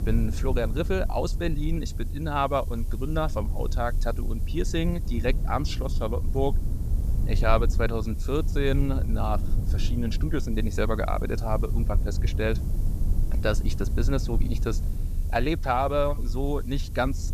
bin Florian Riffel aus Berlin. Ich bin Inhaber und Gründer vom Autark Tattoo und Piercing direkt am Schloss Württemberg. Ich habe 2014 nach verschiedenen Studios, in denen ich selber gearbeitet habe, irgendwann festgestellt, dass ich das Business, so wie ich das erlebt habe, so nicht ganz.